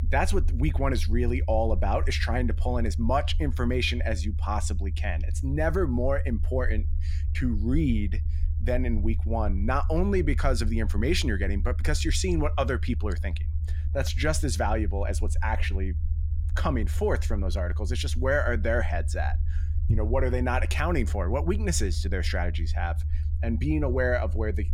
that's what week one is really all about is trying to pull in as much information as you possibly can it's never more important to read than in week one not only because of the information you're getting but because you're seeing what other people are thinking that's just as valuable as what's actually coming forth from those articles it's just where are their heads at you know what are they not accounting for what weaknesses do their strategies have and being aware of where the